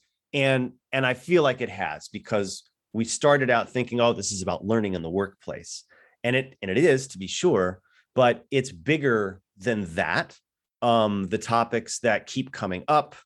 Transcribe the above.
And, and I feel like it has because we started out thinking, oh, this is about learning in the workplace. And it, and it is to be sure, but it's bigger than that. Um, the topics that keep coming up